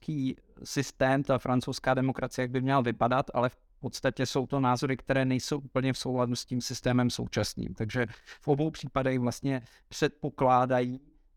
systém, ta francouzská demokracie, jak by měl vypadat, ale v podstatě jsou to názory, které nejsou úplně v souladu s tím systémem současným. Takže v obou případech vlastně předpokládají,